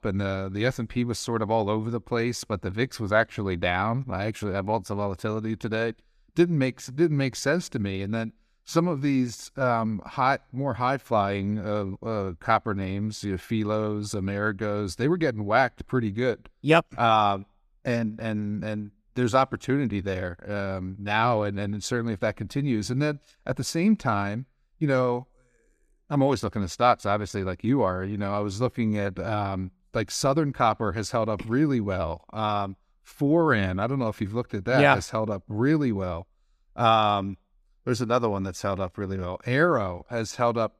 and the the S and P was sort of all over the place. But the VIX was actually down. I actually have lots of volatility today. Didn't make didn't make sense to me, and then. Some of these um, high, more high-flying uh, uh, copper names, you know, Philo's, Amerigo's, they were getting whacked pretty good. Yep. Uh, and and and there's opportunity there um, now, and, and certainly if that continues. And then at the same time, you know, I'm always looking at stocks, obviously, like you are. You know, I was looking at, um, like, Southern Copper has held up really well. Um, foreign, I don't know if you've looked at that, yeah. has held up really well. Yeah. Um, there's another one that's held up really well. Aero has held up